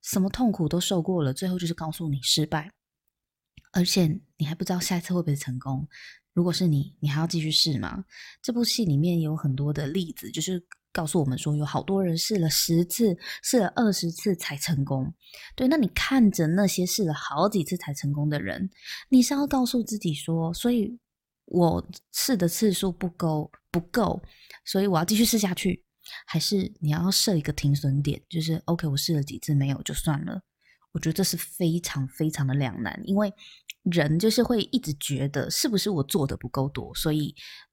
什么痛苦都受过了，最后就是告诉你失败。而且你还不知道下一次会不会成功。如果是你，你还要继续试吗？这部戏里面有很多的例子，就是。告诉我们说，有好多人试了十次，试了二十次才成功。对，那你看着那些试了好几次才成功的人，你是要告诉自己说，所以我试的次数不够，不够，所以我要继续试下去，还是你要设一个停损点？就是 OK，我试了几次没有就算了。我觉得这是非常非常的两难，因为人就是会一直觉得是不是我做的不够多，所以